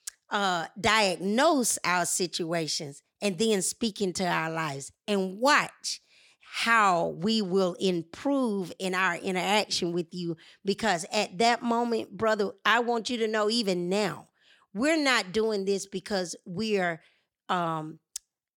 Uh, diagnose our situations and then speak into our lives and watch how we will improve in our interaction with you because at that moment, brother, I want you to know even now, we're not doing this because we're um,